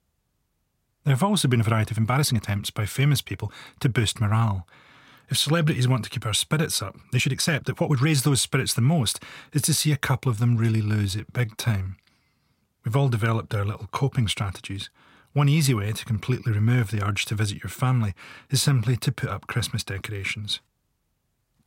There have also been a variety of embarrassing attempts by famous people to boost morale. If celebrities want to keep our spirits up, they should accept that what would raise those spirits the most is to see a couple of them really lose it big time. We've all developed our little coping strategies. One easy way to completely remove the urge to visit your family is simply to put up Christmas decorations.